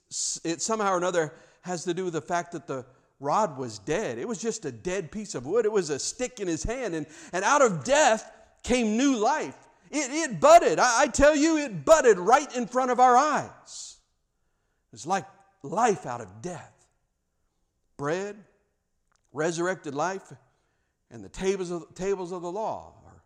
it somehow or another has to do with the fact that the rod was dead. It was just a dead piece of wood, it was a stick in his hand, and, and out of death came new life. It, it budded. I, I tell you, it budded right in front of our eyes. It's like life out of death. Bread. Resurrected life and the tables of the, tables of the law, or